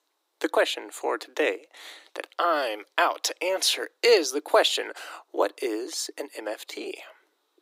The question for today that I'm out to answer is the question What is an MFT?